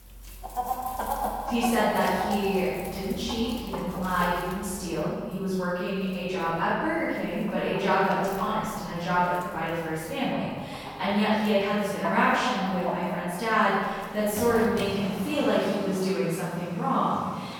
He said that he didn't cheat, he didn't lie, he didn't steal. He was working a job at Burger King, but a job that was honest and a job that provided for his family. And yet he had had this interaction with my friend's dad that sort of made him feel like he was doing something wrong.